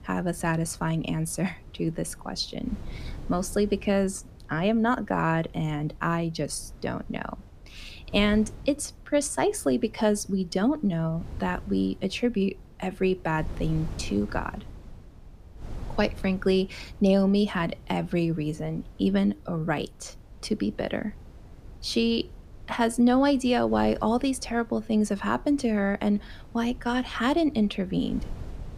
have a satisfying answer to this question, mostly because I am not God and I just don't know. And it's precisely because we don't know that we attribute every bad thing to God. Quite frankly, Naomi had every reason, even a right, to be bitter. She has no idea why all these terrible things have happened to her and why God hadn't intervened.